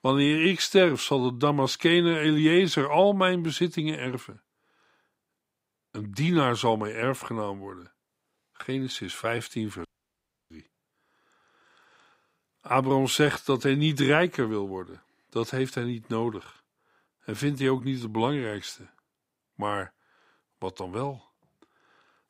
Wanneer ik sterf, zal de Damaskener Eliezer al mijn bezittingen erven. Een dienaar zal mij erfgenaam worden. Genesis 15, vers 3. Abraham zegt dat hij niet rijker wil worden, dat heeft hij niet nodig. En vindt hij ook niet het belangrijkste. Maar wat dan wel?